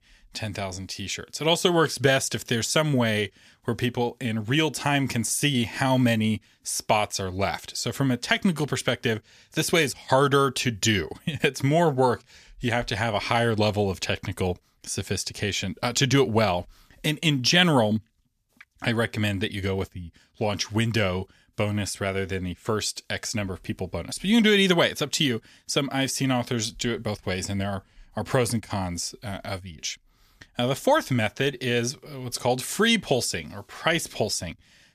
10,000 t shirts. It also works best if there's some way where people in real time can see how many spots are left. So, from a technical perspective, this way is harder to do, it's more work. You have to have a higher level of technical sophistication uh, to do it well and in general i recommend that you go with the launch window bonus rather than the first x number of people bonus but you can do it either way it's up to you some i've seen authors do it both ways and there are, are pros and cons uh, of each now the fourth method is what's called free pulsing or price pulsing